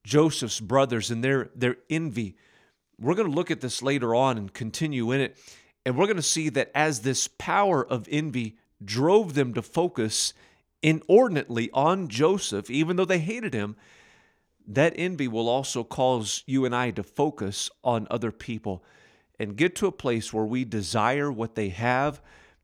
Joseph's brothers and their, their envy. We're gonna look at this later on and continue in it, and we're gonna see that as this power of envy drove them to focus inordinately on Joseph, even though they hated him. That envy will also cause you and I to focus on other people and get to a place where we desire what they have